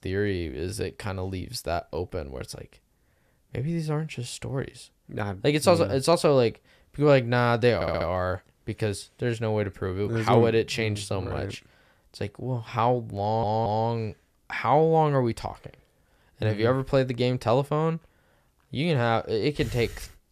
is it kind of leaves that open where it's like maybe these aren't just stories nah, like it's man. also it's also like people are like nah they are because there's no way to prove it they how would it change so right. much it's like well how long how long are we talking and have mm-hmm. you ever played the game telephone you can have it can take